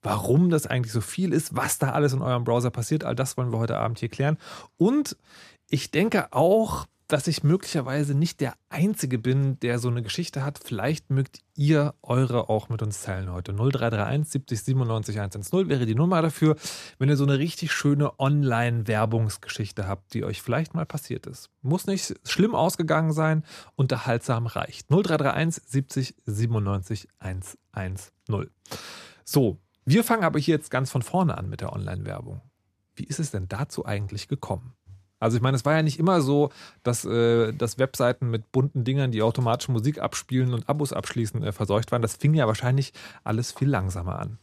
warum das eigentlich so viel ist, was da alles in eurem Browser passiert. All das wollen wir heute Abend hier klären. Und ich denke auch, dass ich möglicherweise nicht der Einzige bin, der so eine Geschichte hat. Vielleicht mögt ihr eure auch mit uns teilen heute. 0331 70 97 110 wäre die Nummer dafür, wenn ihr so eine richtig schöne Online-Werbungsgeschichte habt, die euch vielleicht mal passiert ist. Muss nicht schlimm ausgegangen sein, unterhaltsam reicht. 0331 70 97 110. So, wir fangen aber hier jetzt ganz von vorne an mit der Online-Werbung. Wie ist es denn dazu eigentlich gekommen? Also, ich meine, es war ja nicht immer so, dass, äh, dass Webseiten mit bunten Dingern, die automatisch Musik abspielen und Abos abschließen, äh, verseucht waren. Das fing ja wahrscheinlich alles viel langsamer an.